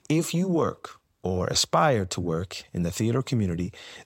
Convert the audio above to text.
If you work or aspire to work in the theater community,